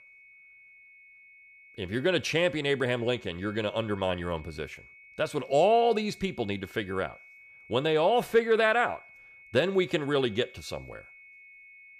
if you're going to champion abraham lincoln, you're going to undermine your own position. that's what all these people need to figure out. when they all figure that out, then we can really get to somewhere.